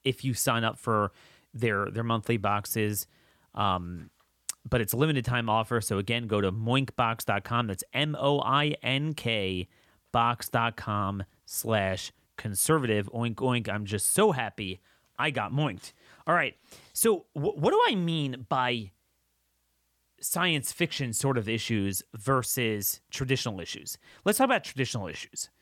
if you sign up for their their monthly boxes um, but it's a limited time offer so again go to moinkbox.com that's m-o-i-n-k box.com slash conservative oink oink i'm just so happy i got moinked. all right so w- what do i mean by Science fiction sort of issues versus traditional issues. Let's talk about traditional issues.